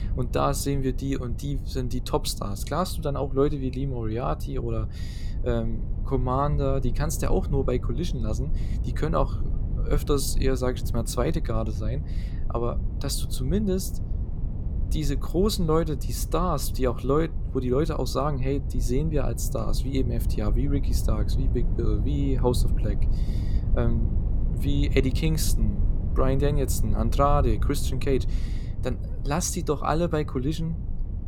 und da sehen wir die und die sind die Topstars. Klar hast du dann auch Leute wie Lee Moriarty oder ähm, Commander, die kannst du ja auch nur bei Collision lassen. Die können auch öfters eher, sage ich jetzt mal, zweite Garde sein. Aber dass du zumindest diese großen Leute, die Stars, die auch Leute, wo die Leute auch sagen: Hey, die sehen wir als Stars, wie eben FTA, wie Ricky Starks, wie Big Bill, wie House of Black, ähm, wie Eddie Kingston, Brian Danielson, Andrade, Christian Cage, dann lasst die doch alle bei Collision